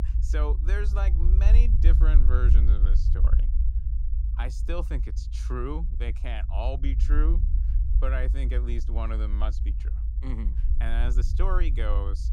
So there's like many different versions of this story. I still think it's true. They can't all be true, but I think at least one of them must be true. Mm-hmm. And as the story goes,